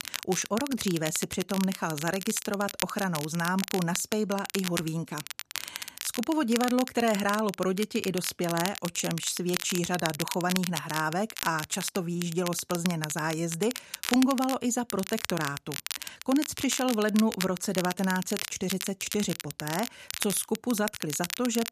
Už o rok dříve si přitom nechal zaregistrovat ochranou známku na Spejbla i Horvínka. Skupovo divadlo, které hrálo pro děti i dospělé, o čemž svědčí řada dochovaných nahrávek a často výjíždělo z Plzně na zájezdy, fungovalo i za protektorátu. Konec přišel v lednu v roce 1944 poté, co skupu zatkli za to, že